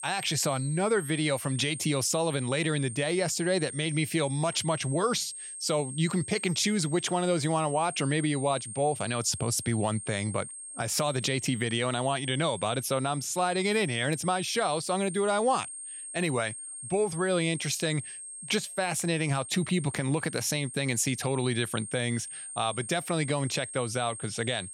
I actually saw another video from JT O'Sullivan later in the day yesterday that made me feel much, much worse. So you can pick and choose which one of those you want to watch, or maybe you watch both. I know it's supposed to be one thing, but I saw the JT video and I want you to know about it. So now I'm sliding it in here and it's my show. So I'm going to do what I want. Anyway. Both really interesting. Just fascinating how two people can look at the same thing and see totally different things. Uh, but definitely go and check those out because, again,